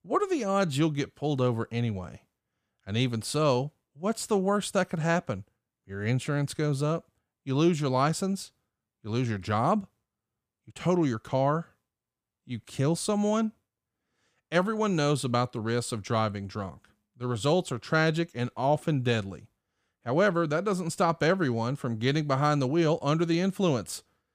What are the odds you'll get pulled over anyway? And even so, what's the worst that could happen? Your insurance goes up? You lose your license? You lose your job? You total your car? You kill someone? Everyone knows about the risks of driving drunk. The results are tragic and often deadly. However, that doesn't stop everyone from getting behind the wheel under the influence.